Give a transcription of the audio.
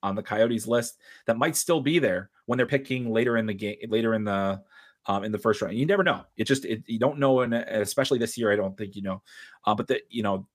on the coyotes list that might still be there when they're picking later in the game later in the um in the first round you never know it's just it, you don't know and especially this year i don't think you know uh but that you know